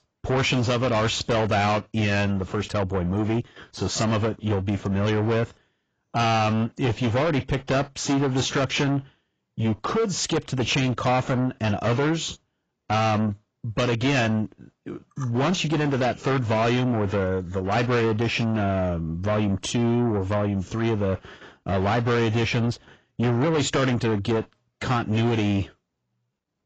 portions of it are spelled out in the first Hellboy movie. So some of it you'll be familiar with. Um, if you've already picked up Seed of Destruction, you could skip to the Chain Coffin and others. Um, but again, once you get into that third volume or the, the library edition, uh, volume two or volume three of the uh, library editions, you're really starting to get continuity